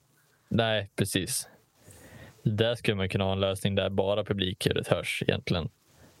Nej, precis. Där skulle man kunna ha en lösning där bara publiken hörs egentligen.